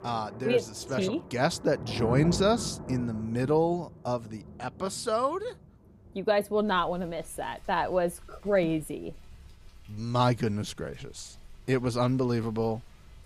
Uh, There's a special tea? guest that joins us in the middle of the episode. You guys will not want to miss that. That was crazy. My goodness gracious. It was unbelievable.